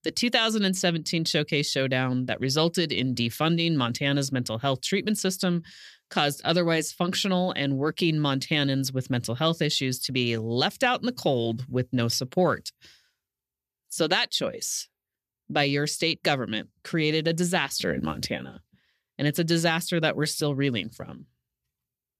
The 2017 showcase showdown that resulted in defunding Montana's mental health treatment system. Caused otherwise functional and working Montanans with mental health issues to be left out in the cold with no support. So, that choice by your state government created a disaster in Montana. And it's a disaster that we're still reeling from.